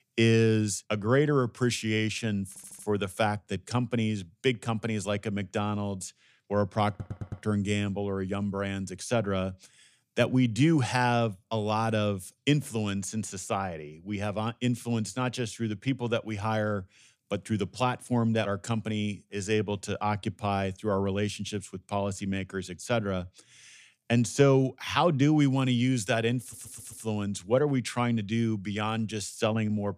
is a greater appreciation for the fact that companies, big companies like a McDonald's or a Procter and Gamble or a Young Brands, et cetera. That we do have a lot of influence in society. We have influence not just through the people that we hire, but through the platform that our company is able to occupy, through our relationships with policymakers, et cetera. And so, how do we want to use that influence? What are we trying to do beyond just selling more